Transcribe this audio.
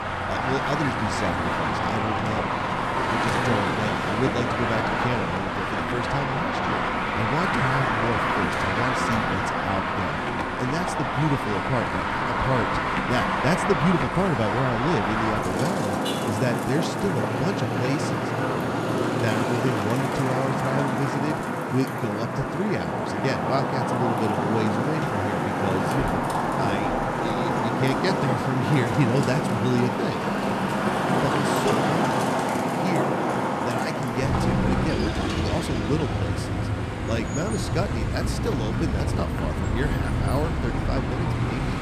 Uh, will others be sacrificed? I don't know. I just don't know. I would like to go back to Canon. I went there for the first time last year. I want to have more firsts. I want to see what's out there, and that's the beautiful part, a part. that that's the beautiful part about where I live in the Upper Valley is that there's still a bunch of places that are within one to two hours that I haven't visited. With go up to three hours again. Wildcats a little bit of a ways away from here because you know I it, it, you can't get there from here. You know that's really a thing, but with so many. Here that I can get to, and again we're talking also little places like Mount Escutney. That's still open. That's not far from here. Half hour, thirty-five minutes, maybe